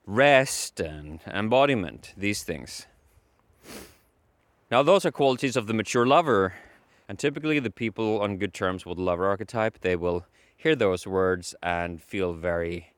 rest and embodiment, these things. Now, those are qualities of the mature lover. And typically the people on good terms with the lover archetype, they will hear those words and feel very